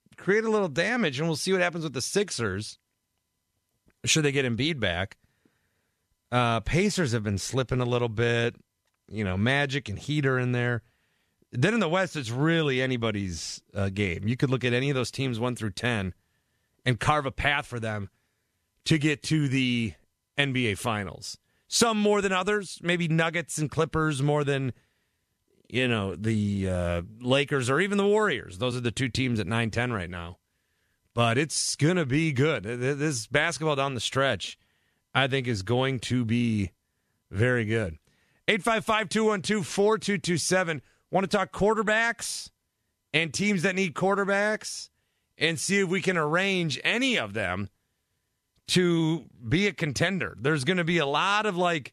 create a little damage—and we'll see what happens with the Sixers. Should they get Embiid back? Uh, Pacers have been slipping a little bit, you know, Magic and Heater in there. Then in the West, it's really anybody's uh, game. You could look at any of those teams one through ten and carve a path for them to get to the NBA Finals. Some more than others, maybe Nuggets and Clippers more than, you know, the uh, Lakers or even the Warriors. Those are the two teams at 9 10 right now. But it's going to be good. This basketball down the stretch, I think, is going to be very good. 855 212 4227. Want to talk quarterbacks and teams that need quarterbacks and see if we can arrange any of them. To be a contender, there's going to be a lot of like,